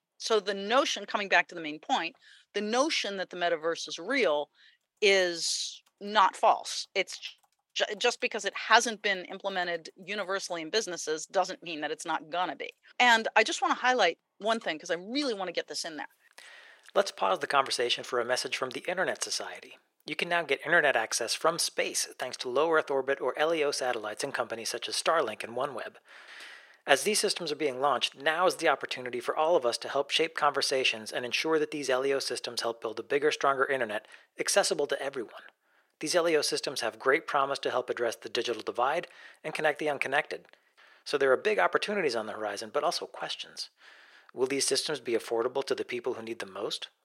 So the notion, coming back to the main point, the notion that the metaverse is real is not false. It's just because it hasn't been implemented universally in businesses doesn't mean that it's not going to be. And I just want to highlight one thing because I really want to get this in there. Let's pause the conversation for a message from the Internet Society. You can now get internet access from space thanks to low earth orbit or LEO satellites and companies such as Starlink and OneWeb. As these systems are being launched, now is the opportunity for all of us to help shape conversations and ensure that these LEO systems help build a bigger, stronger internet accessible to everyone. These LEO systems have great promise to help address the digital divide and connect the unconnected. So, there are big opportunities on the horizon, but also questions. Will these systems be affordable to the people who need them most?